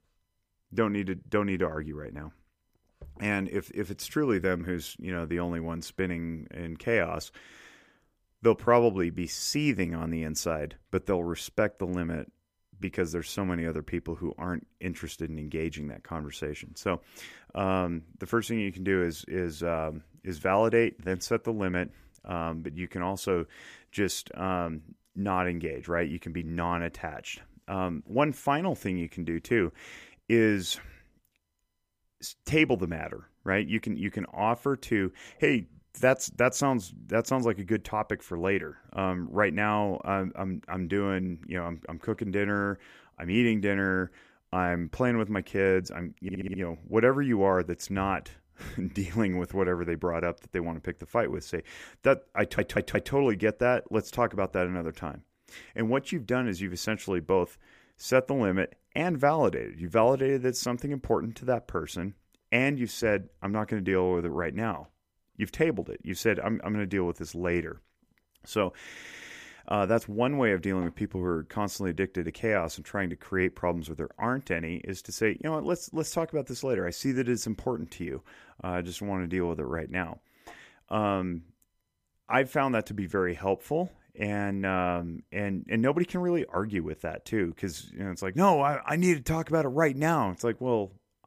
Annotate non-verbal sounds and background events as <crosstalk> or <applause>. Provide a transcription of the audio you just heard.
Don't need to. Don't need to argue right now. And if, if it's truly them who's you know the only one spinning in chaos, they'll probably be seething on the inside. But they'll respect the limit because there's so many other people who aren't interested in engaging that conversation. So, um, the first thing you can do is is um, is validate, then set the limit. Um, but you can also just. Um, not engage right you can be non-attached um one final thing you can do too is table the matter right you can you can offer to hey that's that sounds that sounds like a good topic for later um, right now I'm, I'm i'm doing you know I'm, I'm cooking dinner i'm eating dinner i'm playing with my kids i'm you know whatever you are that's not <laughs> dealing with whatever they brought up that they want to pick the fight with say that i totally get that let's talk about that another time and what you've done is you've essentially both set the limit and validated. You validated that something important to that person, and you said, "I'm not going to deal with it right now." You've tabled it. You said, "I'm, I'm going to deal with this later." So uh, that's one way of dealing with people who are constantly addicted to chaos and trying to create problems where there aren't any. Is to say, "You know what? Let's let's talk about this later." I see that it's important to you. Uh, I just want to deal with it right now. Um, I've found that to be very helpful. And um, and and nobody can really argue with that too, because you know, it's like, no, I, I need to talk about it right now. It's like, well,